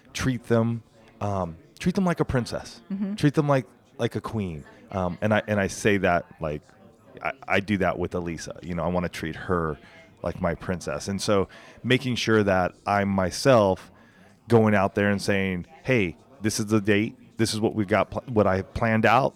treat them, um, treat them like a princess, mm-hmm. treat them like like a queen. Um, and I and I say that like I, I do that with Elisa. You know, I want to treat her like my princess. And so, making sure that I'm myself, going out there and saying, "Hey, this is the date. This is what we've got. Pl- what I planned out.